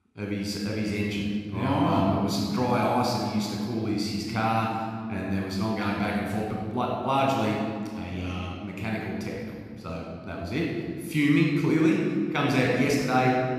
of his of his engine. Now oh. um, it was some dry ice that he used to cool his his car, and there was an ongoing back and forth, but l- largely a uh, mechanical technical. So that was it. Fuming, clearly, comes out yesterday,